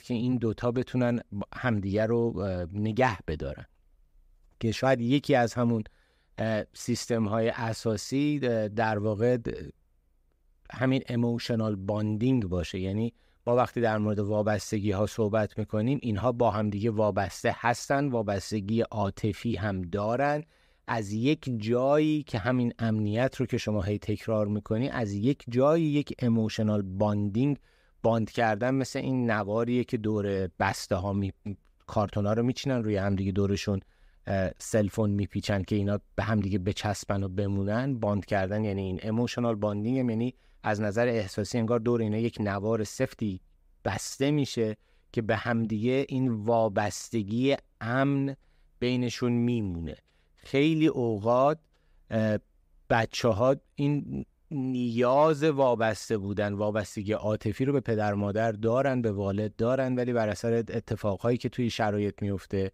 که این دوتا بتونن همدیگه رو نگه بدارن که شاید یکی از همون سیستم های اساسی در واقع در همین اموشنال باندینگ باشه یعنی با وقتی در مورد وابستگی ها صحبت میکنیم اینها با همدیگه وابسته هستن وابستگی عاطفی هم دارن از یک جایی که همین امنیت رو که شما هی تکرار میکنی از یک جایی یک اموشنال باندینگ باند کردن مثل این نواریه که دور بسته ها می... کارتون ها رو میچینن روی همدیگه دورشون سلفون میپیچن که اینا به همدیگه بچسبن و بمونن باند کردن یعنی این اموشنال باندینگ هم یعنی از نظر احساسی انگار دور اینا یک نوار سفتی بسته میشه که به همدیگه این وابستگی امن بینشون میمونه خیلی اوقات بچه ها این نیاز وابسته بودن وابستگی عاطفی رو به پدر مادر دارن به والد دارن ولی بر اساس اتفاقهایی که توی شرایط میفته